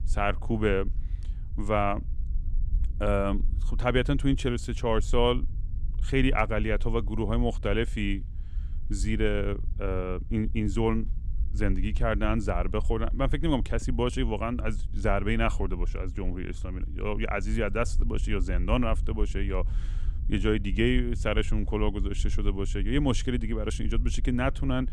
سرکوبه و خب طبیعتا تو این چهار سال خیلی اقلیت ها و گروه های مختلفی زیر این, این ظلم زندگی کردن ضربه خوردن من فکر نمیگم کسی باشه ای واقعا از ضربه نخورده باشه از جمهوری اسلامی یا عزیزی از دست باشه یا زندان رفته باشه یا یه جای دیگه سرشون کلا گذاشته شده باشه یا یه مشکلی دیگه براشون ایجاد بشه که نتونن